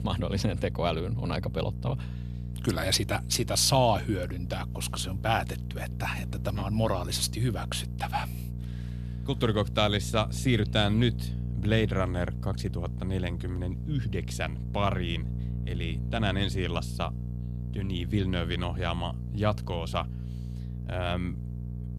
mahdolliseen tekoälyyn on aika pelottava. Kyllä ja sitä, sitä saa hyödyntää, koska se on päätetty, että, että tämä on moraalisesti hyväksyttävää kulttuurikoktaalissa siirrytään nyt Blade Runner 2049 pariin. Eli tänään ensi illassa Denis Villenevin ohjaama jatkoosa. osa öö,